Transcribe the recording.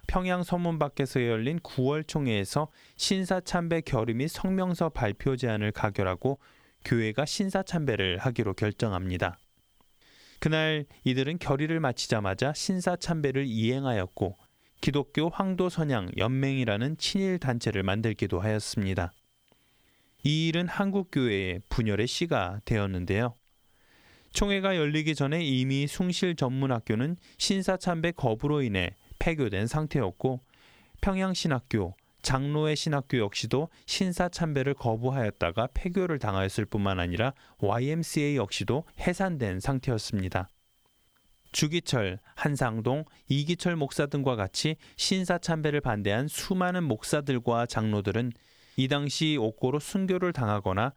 평양 서문 밖에서 열린 9월 총회에서 신사참배 결의 및 성명서 발표 제안을 가결하고 교회가 신사참배를 하기로 결정합니다. 그날 이들은 결의를 마치자마자 신사참배를 이행하였고. 기독교 황도선양 연맹이라는 친일 단체를 만들기도 하였습니다. 이 일은 한국 교회의 분열의 씨가 되었는데요. 총회가 열리기 전에 이미 숭실전문학교는 신사참배 거부로 인해 폐교된 상태였고 평양신학교, 장로의 신학교 역시도 신사참배를 거부하였다가 폐교를 당하였을 뿐만 아니라 YMCA 역시도 해산된 상태였습니다. 주기철, 한상동, 이기철 목사 등과 같이 신사참배를 반대한 수많은 목사들과 장로들은 이 당시 옥고로 순교를 당하거나